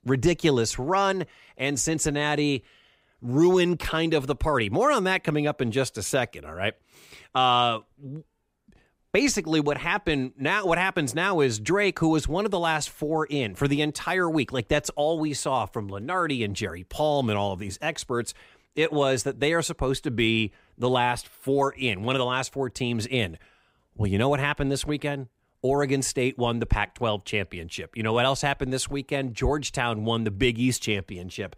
ridiculous run and Cincinnati ruined kind of the party. More on that coming up in just a second. All right. Uh, Basically what happened now what happens now is Drake, who was one of the last four in for the entire week. Like that's all we saw from Lenardi and Jerry Palm and all of these experts, it was that they are supposed to be the last four in, one of the last four teams in. Well, you know what happened this weekend? Oregon State won the Pac-12 championship. You know what else happened this weekend? Georgetown won the Big East Championship.